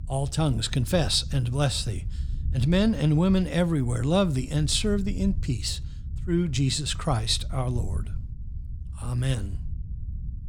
all tongues confess and bless thee, and men and women everywhere love thee and serve thee in peace, through Jesus Christ our Lord. Amen.